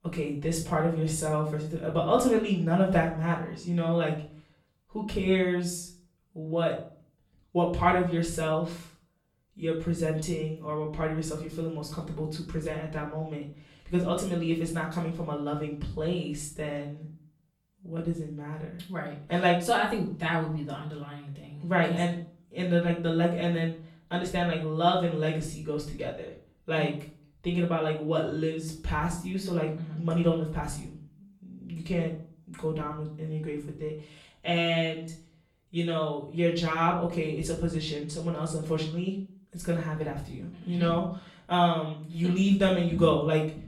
Okay, this part of yourself, or, but ultimately none of that matters. You know, like who cares what what part of yourself you're presenting or what part of yourself you're feeling most comfortable to present at that moment? Because ultimately, if it's not coming from a loving place, then what does it matter? Right, and like so, I think that would be the underlying thing. Right, and in the like the leg, and then. Understand like love and legacy goes together. Like thinking about like what lives past you. So like mm-hmm. money don't live past you. You can't go down with, in your grave with it. And you know your job. Okay, it's a position. Someone else, unfortunately, is gonna have it after you. Mm-hmm. You know, um, you leave them and you go. Like